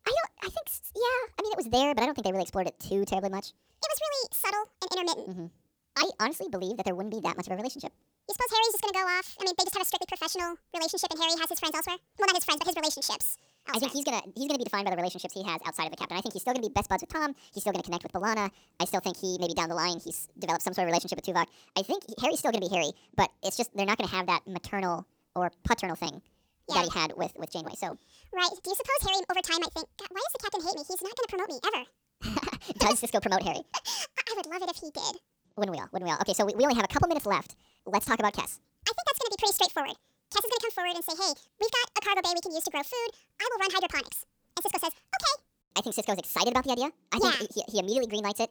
I don't, I think, yeah. I mean, it was there, but I don't think they really explored it too terribly much. It was really subtle and intermittent. Mm-hmm. I honestly believe that there wouldn't be that much of a relationship. You suppose Harry's just going to go off? I mean, they just have a strictly professional relationship, and Harry has his friends elsewhere. Well, not his friends, but his relationships. Elsewhere. I think he's gonna he's going be defined by the relationships he has outside of the captain. I think he's still gonna be best buds with Tom. He's still gonna connect with Balana. I still think he maybe down the line he's developed some sort of relationship with Tuvok. I think he, Harry's still gonna be Harry, but it's just they're not gonna have that maternal or paternal thing yeah. that he had with, with Janeway. So Right. Do you suppose Harry over time might think? God, why does the captain hate me? He's not going to promote me ever. does Cisco promote Harry? I would love it if he did. Wouldn't we all? Wouldn't we all? Okay, so we, we only have a couple minutes left. Let's talk about Kes. I think that's going to be pretty straightforward. Kes is going to come forward and say, hey, we've got a cargo bay we can use to grow food. I will run hydroponics. And Cisco says, okay. I think Cisco is excited about the idea. I yeah. think he, he immediately greenlights it